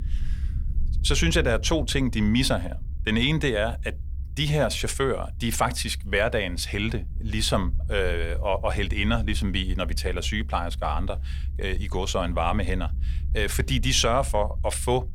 Så synes jeg, at der er to ting, de misser her. Den ene, det er, at de her chauffører, de er faktisk hverdagens helte, ligesom øh, og, og heltinder, ligesom vi når vi taler sygeplejersker og andre øh, i god varmehænder. en varme hænder, øh, fordi de sørger for at få